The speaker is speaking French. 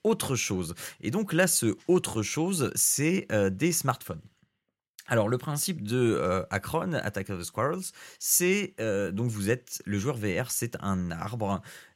autre chose. Et donc là, ce autre chose, c'est euh, des smartphones. Alors le principe de euh, Akron, Attack of the Squirrels, c'est euh, donc vous êtes le joueur VR, c'est un arbre.